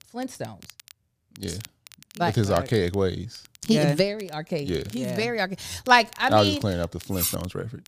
Flintstones. Yeah, like with his archaic ways. He's yeah. very archaic. Yeah, he's yeah. very archaic. Like I and mean, I was just clearing up the Flintstones